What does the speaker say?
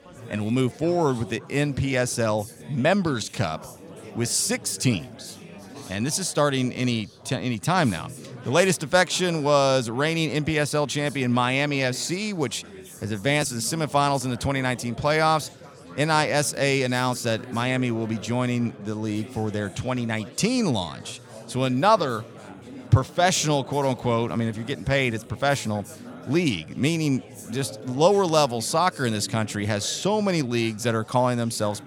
and will move forward with the NPSL Members Cup with six teams. And this is starting any, t- any time now. The latest defection was reigning NPSL champion Miami FC, which has advanced to the semifinals in the 2019 playoffs. NISA announced that Miami will be joining the league for their 2019 launch. So, another professional, quote unquote, I mean, if you're getting paid, it's professional league, meaning just lower level soccer in this country has so many leagues that are calling themselves